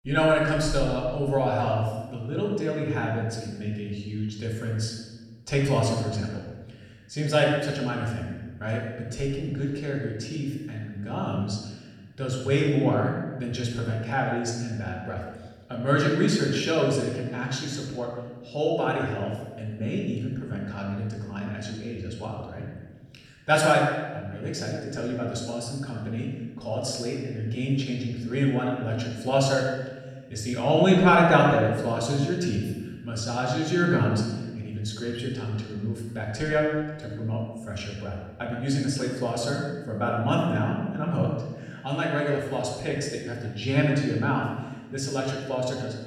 You know, when it comes to uh, overall health, the little daily habits can make a huge difference. Take flossing, for example. Seems like such a minor thing, right? But taking good care of your teeth and gums does way more than just prevent cavities and bad breath. Emerging research shows that it can actually support whole body health and may even prevent cognitive decline as you age. That's wild, right? That's why. I'm really excited to tell you about this awesome company called Slate and their game changing three in one electric flosser. It's the only product out there that flosses your teeth, massages your gums, and even scrapes your tongue to remove bacteria to promote fresher breath. I've been using the Slate flosser for about a month now and I'm hooked. Unlike regular floss picks that you have to jam into your mouth, this electric flosser does